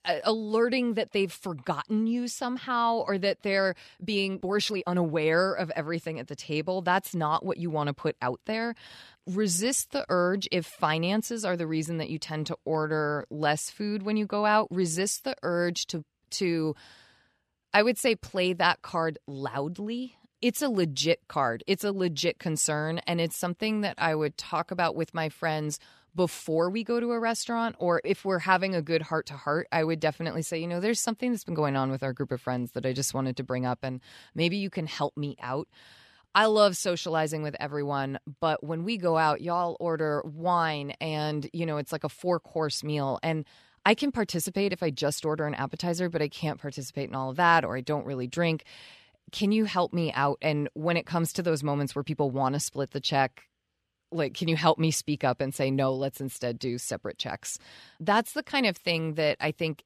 alerting that they've forgotten you somehow or that they're being boorishly unaware of everything at the table that's not what you want to put out there resist the urge if finances are the reason that you tend to order less food when you go out resist the urge to to i would say play that card loudly it's a legit card it's a legit concern and it's something that i would talk about with my friends before we go to a restaurant, or if we're having a good heart to heart, I would definitely say, you know, there's something that's been going on with our group of friends that I just wanted to bring up, and maybe you can help me out. I love socializing with everyone, but when we go out, y'all order wine, and, you know, it's like a four course meal, and I can participate if I just order an appetizer, but I can't participate in all of that, or I don't really drink. Can you help me out? And when it comes to those moments where people wanna split the check, like, can you help me speak up and say, no, let's instead do separate checks? That's the kind of thing that I think